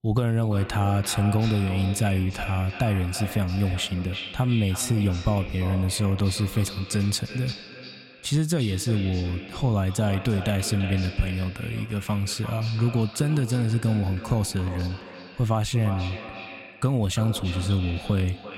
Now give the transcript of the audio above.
我个人认为他成功的原因在于他待人是非常用心的。他每次拥抱别人的时候都是非常真诚的。其实这也是我后来在对待身边的朋友的一个方式啊。如果真的真的是跟我很 close 的人，会发现跟我相处就是我会